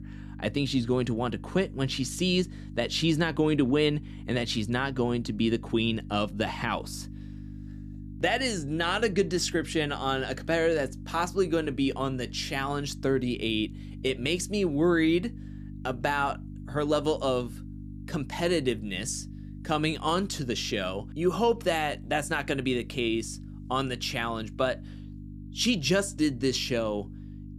I think she's going to want to quit when she sees that she's not going to win and that she's not going to be the queen of the house. That is not a good description on a competitor that's possibly going to be on the Challenge 38. It makes me worried about her level of competitiveness coming onto the show. You hope that that's not going to be the case on the Challenge, but she just did this show